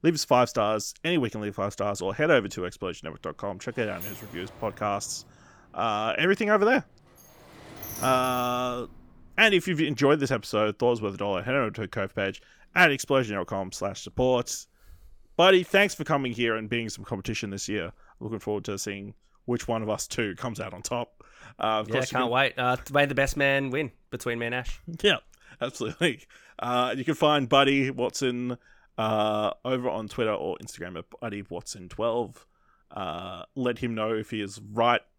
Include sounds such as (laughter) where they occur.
Leave us five stars. Any anyway, can leave five stars or head over to ExplosionNetwork.com. Check it out in his reviews, podcasts, uh, everything over there. Uh, and if you've enjoyed this episode, thoughts it worth a dollar, head over to a co page at explosion.com slash support. Buddy, thanks for coming here and being some competition this year. I'm looking forward to seeing which one of us two comes out on top. Uh, yeah, I can't can- wait. Uh, to be the best man win between me and Ash. (laughs) yeah, absolutely. Uh, you can find Buddy Watson uh, over on Twitter or Instagram at BuddyWatson12. Uh, let him know if he is right